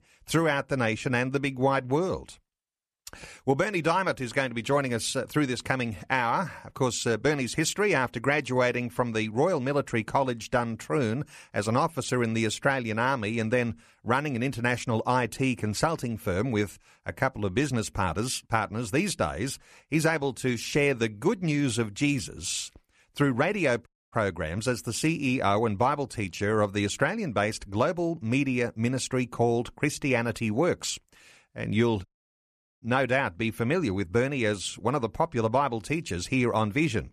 throughout the nation and the big wide world? Well, Bernie Dimit is going to be joining us uh, through this coming hour. Of course, uh, Bernie's history after graduating from the Royal Military College Duntroon as an officer in the Australian Army and then running an international IT consulting firm with a couple of business partners, partners these days, he's able to share the good news of Jesus through radio programmes as the CEO and Bible teacher of the Australian based global media ministry called Christianity Works. And you'll no doubt be familiar with Bernie as one of the popular Bible teachers here on Vision.